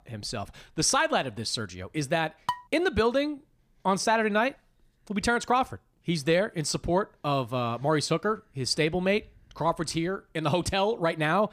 himself. The sideline of this, Sergio, is that in the building on Saturday night will be Terrence Crawford. He's there in support of uh, Maurice Hooker, his stable mate, Crawford's here in the hotel right now